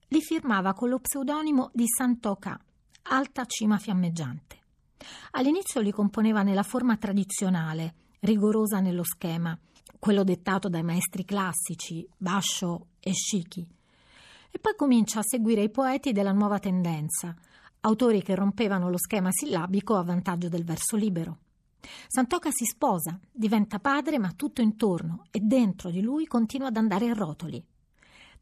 Li firmava con lo pseudonimo di Santoka, Alta Cima Fiammeggiante. All'inizio li componeva nella forma tradizionale, rigorosa nello schema, quello dettato dai maestri classici, Basho e Shiki. E poi comincia a seguire i poeti della nuova tendenza, autori che rompevano lo schema sillabico a vantaggio del verso libero. Santoka si sposa, diventa padre, ma tutto intorno e dentro di lui continua ad andare a rotoli.